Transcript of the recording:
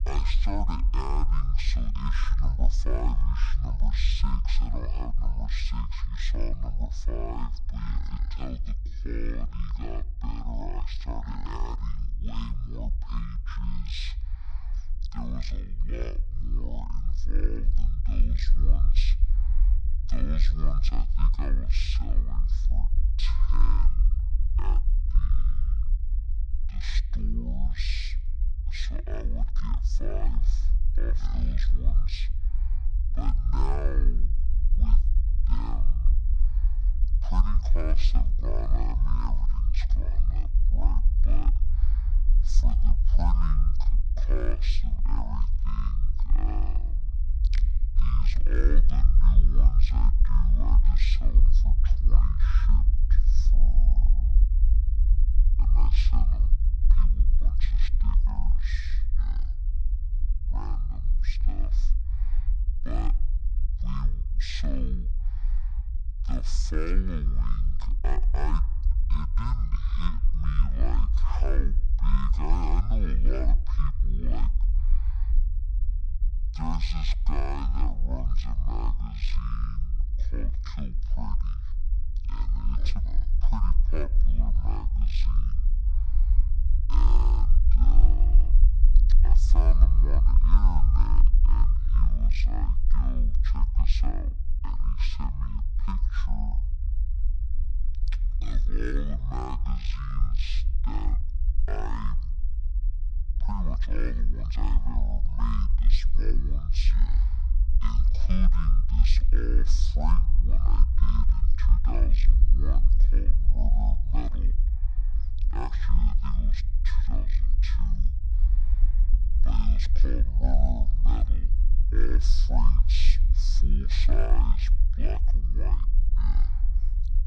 I started adding so issue number five, issue number six. I don't have number six. You saw number five, but you yeah, could yeah. tell the quality got better. I started yeah. adding way more pages. There was a lot more involved in those ones. Those ones I think I was selling for ten at the the stores. So I would get five off yeah. those ones. But now with them, printing costs have gone up. I mean, everything's gone up, right? But for the printing cost of everything, um, these all the new ones I do, I just sell them for twenty shipped for and I send them people a bunch of stickers. Yeah random stuff but we so the following i, I it didn't hit me like how big I, I know a lot of people like there's this guy that runs a magazine called kill pretty and it's okay. a pretty popular magazine and uh, i found him on the internet and he was like yo check this out and he sent me a picture of all the magazines that i pretty much all the ones i've ever made the small ones yeah including this all freight one i did in 2001 called murder of metal actually i think it was 2002 but it was called murder of metal all freights full size black and white